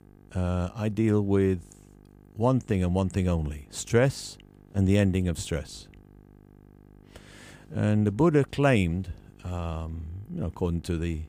uh, "I deal with." One thing and one thing only: stress and the ending of stress. And the Buddha claimed, um, you know, according to the